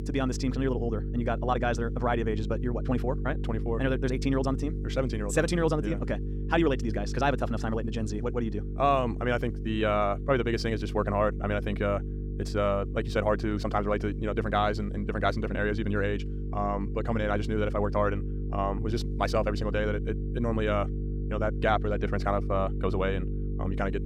to be on this team? Because I know you're a little older and you got a lot of guys that are a variety of ages, but you're what, 24, right? 24. I know there, there's 18 year olds on the team. There's 17 year olds. 17 year team. olds on the yeah. team? Okay. How do you relate to these guys? Because I have a tough enough time relating to Gen Z. What, what do you do? Um, I mean, I think the, uh, probably the biggest thing is just working hard. I mean, I think uh, it's, uh, like you said, hard to sometimes relate to you know different guys and, and different guys in different areas, even your age. Um, but coming in, I just knew that if I worked hard and, um, was just myself every single day that it, it, it normally, uh, you know, that gap or that difference kind of, uh, goes away and, um, you kind of get,